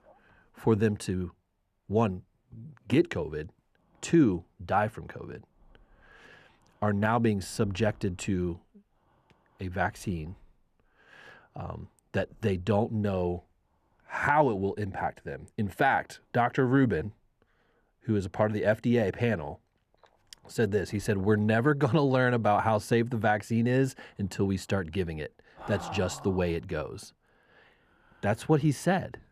for them to one, get COVID, two, die from COVID, are now being subjected to a vaccine um, that they don't know how it will impact them. In fact, Dr. Rubin, who is a part of the FDA panel, Said this, he said, We're never gonna learn about how safe the vaccine is until we start giving it. That's just the way it goes. That's what he said.